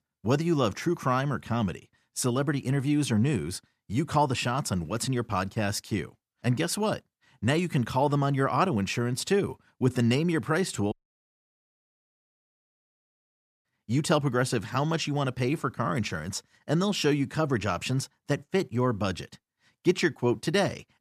whether you love true crime or comedy celebrity interviews or news you call the shots on what's in your podcast queue and guess what now you can call them on your auto insurance too with the name your price tool you tell progressive how much you want to pay for car insurance and they'll show you coverage options that fit your budget Get your quote today